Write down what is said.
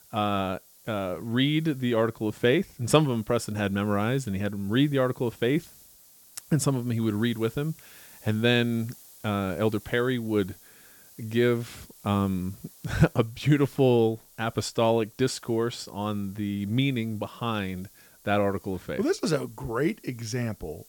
uh, uh, read the Article of Faith, and some of them Preston had memorized, and he had him read the Article of Faith. And some of them he would read with him, and then uh, Elder Perry would give um, a beautiful apostolic discourse on the meaning behind that article of faith. Well, This is a great example